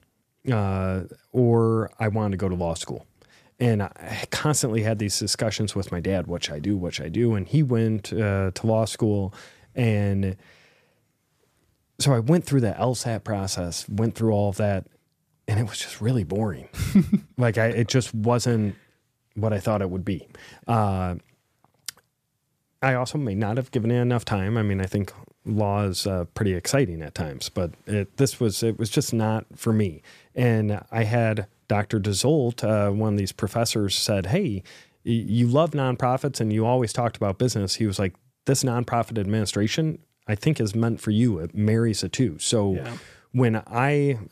or I wanted to go to law school. And I constantly had these discussions with my dad, which I do, which I do. And he went uh, to law school. And so I went through the LSAT process, went through all of that. And it was just really boring. like I, it just wasn't what I thought it would be. Uh, I also may not have given it enough time. I mean, I think law is uh, pretty exciting at times, but it, this was, it was just not for me. And I had Dr. DeZolt, uh, one of these professors said, Hey, you love nonprofits and you always talked about business. He was like, this nonprofit administration, I think is meant for you. It marries a two. So yeah. when I, uh,